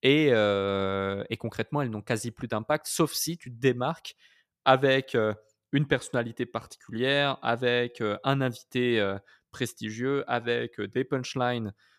et, euh, et concrètement, elles n'ont quasi plus d'impact, sauf si tu te démarques avec euh, une personnalité particulière, avec euh, un invité euh, prestigieux, avec euh, des punchlines